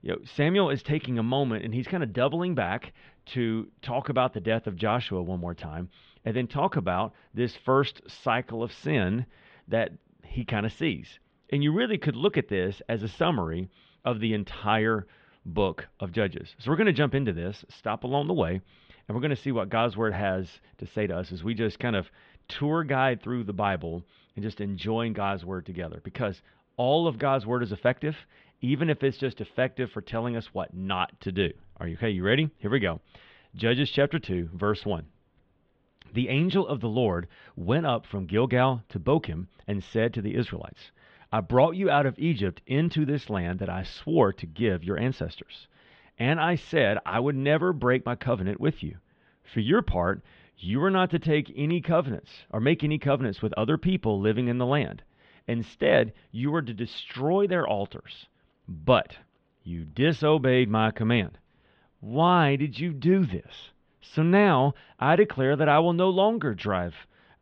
you know, Samuel is taking a moment and he's kind of doubling back to talk about the death of Joshua one more time, and then talk about this first cycle of sin that he kind of sees and you really could look at this as a summary of the entire book of judges so we're going to jump into this stop along the way and we're going to see what god's word has to say to us as we just kind of tour guide through the bible and just enjoying god's word together because all of god's word is effective even if it's just effective for telling us what not to do are you okay you ready here we go judges chapter 2 verse 1 the angel of the lord went up from gilgal to bochim and said to the israelites I brought you out of Egypt into this land that I swore to give your ancestors. And I said I would never break my covenant with you. For your part, you were not to take any covenants or make any covenants with other people living in the land. Instead, you were to destroy their altars. But you disobeyed my command. Why did you do this? So now I declare that I will no longer drive.